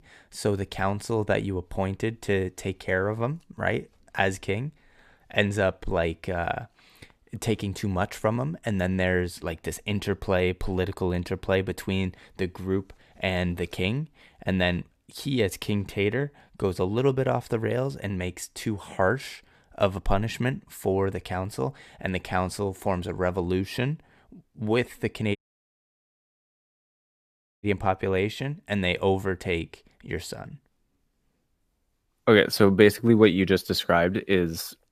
so the council that you appointed to take care of him, right? As king ends up like uh, taking too much from them and then there's like this interplay political interplay between the group and the king and then he as king tater goes a little bit off the rails and makes too harsh of a punishment for the council and the council forms a revolution with the canadian population and they overtake your son okay so basically what you just described is